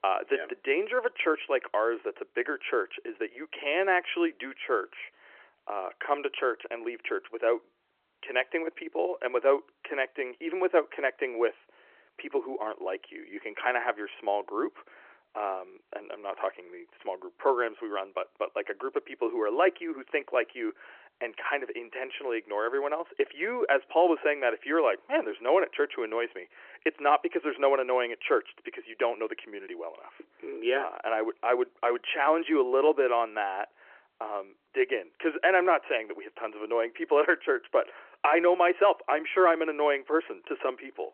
uh, the, yeah. the danger of a church like ours that's a bigger church is that you can actually do church uh, come to church and leave church without Connecting with people and without connecting, even without connecting with people who aren't like you, you can kind of have your small group. Um, and I'm not talking the small group programs we run, but but like a group of people who are like you, who think like you, and kind of intentionally ignore everyone else. If you, as Paul was saying that, if you're like, man, there's no one at church who annoys me, it's not because there's no one annoying at church. It's because you don't know the community well enough. Yeah, uh, and I would I would I would challenge you a little bit on that. Um, dig in because and I'm not saying that we have tons of annoying people at our church but I know myself I'm sure I'm an annoying person to some people